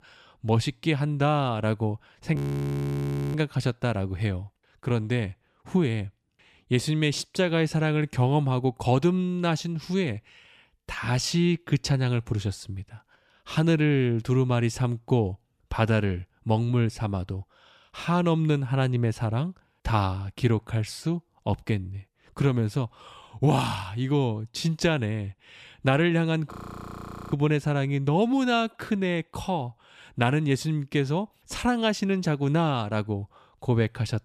멋있게 한다, 라고 생각하셨다라고 해요. 그런데 후에 예수님의 십자가의 사랑을 경험하고 거듭나신 후에 다시 그 찬양을 부르셨습니다. 하늘을 두루마리 삼고 바다를 먹물 삼아도 한 없는 하나님의 사랑 다 기록할 수 없겠네. 그러면서, 와, 이거 진짜네. 나를 향한 그분의 사랑이 너무나 크네, 커. 나는 예수님께서 사랑하시는 자구나, 라고